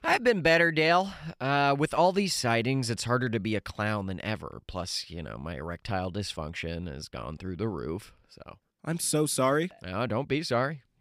I've been better, Dale. Uh, with all these sightings, it's harder to be a clown than ever. Plus, you know, my erectile dysfunction has gone through the roof. So I'm so sorry. No, don't be sorry.